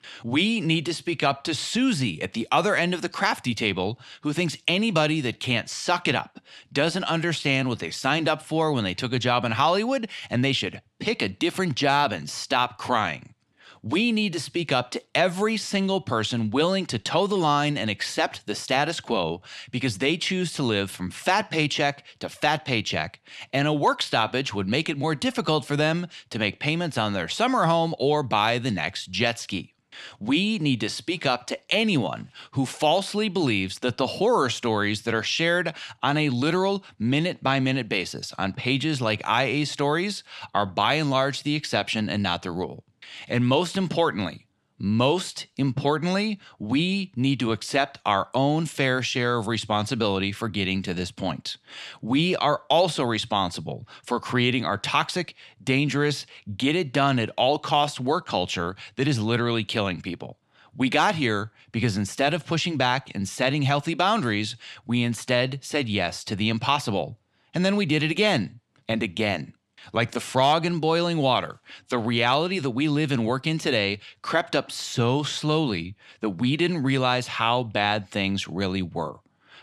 We need to speak up to Susie at the other end of the crafty table, who thinks anybody that can't suck it up doesn't understand what they signed up for when they took a job in Hollywood and they should pick a different job and stop crying. We need to speak up to every single person willing to toe the line and accept the status quo because they choose to live from fat paycheck to fat paycheck, and a work stoppage would make it more difficult for them to make payments on their summer home or buy the next jet ski. We need to speak up to anyone who falsely believes that the horror stories that are shared on a literal minute by minute basis on pages like IA Stories are by and large the exception and not the rule. And most importantly, most importantly, we need to accept our own fair share of responsibility for getting to this point. We are also responsible for creating our toxic, dangerous, get it done at all costs work culture that is literally killing people. We got here because instead of pushing back and setting healthy boundaries, we instead said yes to the impossible. And then we did it again and again. Like the frog in boiling water, the reality that we live and work in today crept up so slowly that we didn't realize how bad things really were.